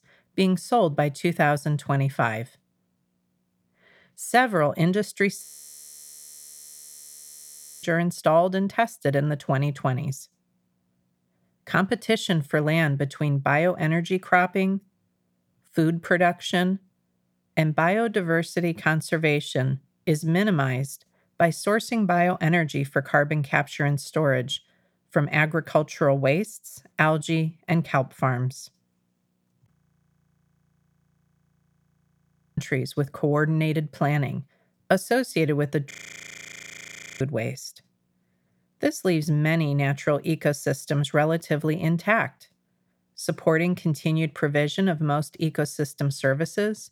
being sold by 2025. Several industry sized storage are installed and tested in the 2020s. Competition for land between bioenergy cropping, food production, and biodiversity conservation is minimized. By sourcing bioenergy for carbon capture and storage from agricultural wastes, algae, and kelp farms. countries with coordinated planning associated with a drastic food waste. This leaves many natural ecosystems relatively intact, supporting continued provision of most ecosystem services.